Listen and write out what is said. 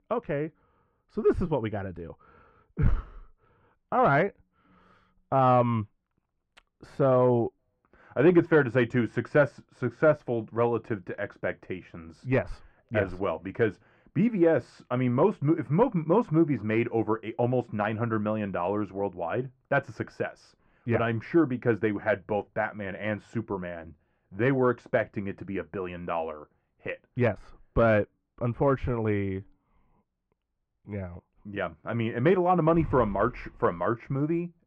okay, so this is what we got to do. All right. Um, so I think it's fair to say too successful successful relative to expectations. Yes. yes. as well because BVS I mean most if mo- most movies made over a, almost 900 million dollars worldwide, that's a success. Yeah. But I'm sure because they had both Batman and Superman, they were expecting it to be a billion dollar hit. Yes. But unfortunately Yeah yeah i mean it made a lot of money for a march for a march movie